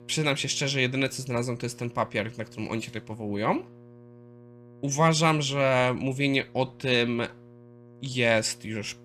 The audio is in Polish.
przyznam się szczerze, jedyne co znalazłem to jest ten papier, na którym oni się tutaj powołują. Uważam, że mówienie o tym jest już